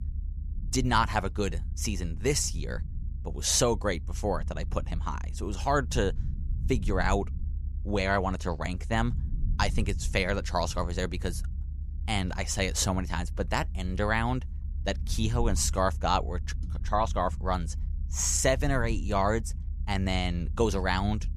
did not have a good season this year, but was so great before it that I put him high. So it was hard to figure out where I wanted to rank them. I think it's fair that Charles Scarf is there because, and I say it so many times, but that end-around that Kehoe and Scarf got, where Ch- Charles Scarf runs seven or eight yards and then goes around